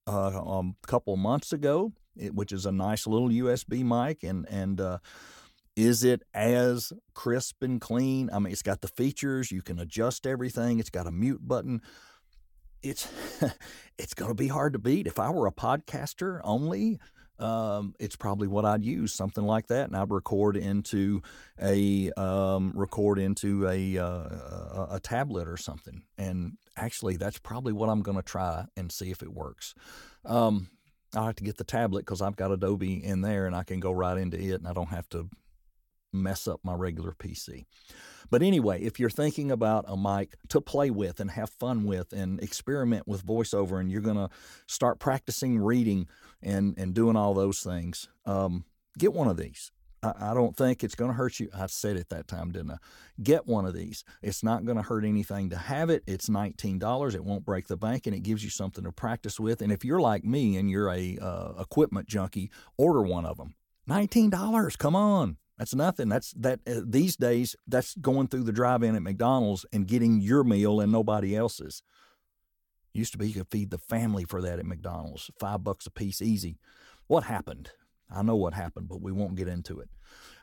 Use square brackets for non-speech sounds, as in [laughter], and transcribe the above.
uh, a couple months ago which is a nice little usb mic and and uh is it as crisp and clean i mean it's got the features you can adjust everything it's got a mute button it's [laughs] it's going to be hard to beat if i were a podcaster only um, it's probably what i'd use something like that and i'd record into a um, record into a uh, a tablet or something and actually that's probably what i'm going to try and see if it works um, i have to get the tablet because i've got adobe in there and i can go right into it and i don't have to Mess up my regular PC, but anyway, if you're thinking about a mic to play with and have fun with and experiment with voiceover, and you're gonna start practicing reading and and doing all those things, um, get one of these. I, I don't think it's gonna hurt you. I said it that time didn't I? Get one of these. It's not gonna hurt anything to have it. It's nineteen dollars. It won't break the bank, and it gives you something to practice with. And if you're like me and you're a uh, equipment junkie, order one of them. Nineteen dollars. Come on that's nothing that's that uh, these days that's going through the drive-in at mcdonald's and getting your meal and nobody else's used to be you could feed the family for that at mcdonald's five bucks a piece easy. what happened i know what happened but we won't get into it